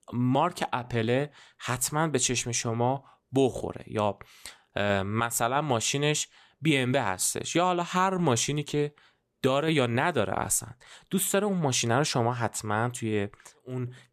مارک اپله حتما به چشم شما بخوره یا مثلا ماشینش بی ام بی هستش یا حالا هر ماشینی که داره یا نداره اصلا دوست داره اون ماشین رو شما حتما توی اون